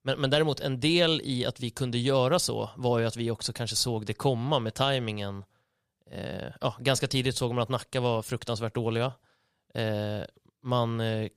men, men däremot en del i att vi kunde göra så var ju att vi också kanske såg det komma med tajmingen. Eh, ja, ganska tidigt såg man att Nacka var fruktansvärt dåliga. Eh, man eh,